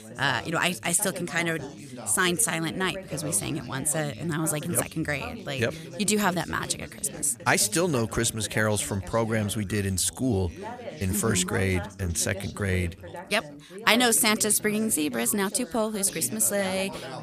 you know, I, I still can kind of sign Silent Night because we sang it once, uh, and I was like in yep. second grade. Like yep. you do have that magic at Christmas. I still know Christmas carols from programs we did in school in mm-hmm. first grade and second grade. Yep, I know Santa's bringing zebras now to pull his Christmas sleigh,